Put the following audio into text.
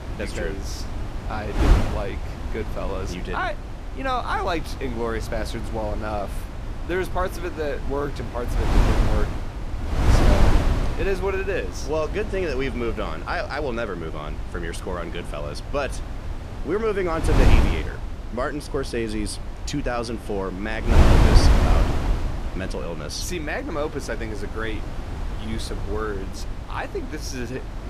That's because true. I didn't like Goodfellas. You did. You know, I liked Inglorious Bastards well enough. There's parts of it that worked and parts of it that didn't work. So. It is what it is. Well, good thing that we've moved on. I, I will never move on from your score on Goodfellas, but we're moving on to The Aviator, Martin Scorsese's 2004 magnum opus about mental illness. See, magnum opus, I think, is a great use of words. I think this is